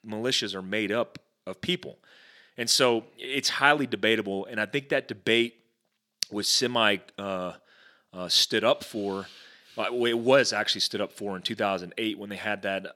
militias are made up of people. And so it's highly debatable. And I think that debate was semi uh, uh, stood up for. It was actually stood up for in 2008 when they had that.